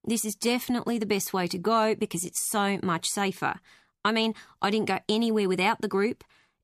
This is definitely the best way to go because it's so much safer. I mean, I didn't go anywhere without the group